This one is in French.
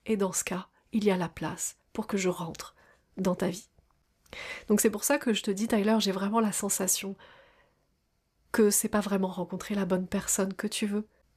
et dans ce cas, il y a la place. Pour que je rentre dans ta vie. Donc c'est pour ça que je te dis, Tyler, j'ai vraiment la sensation que c'est pas vraiment rencontrer la bonne personne que tu veux.